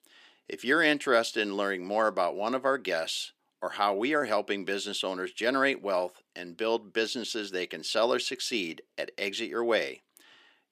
If you're interested in learning more about one of our guests or how we are helping business owners generate wealth and build businesses they can sell or succeed at Exit Your Way,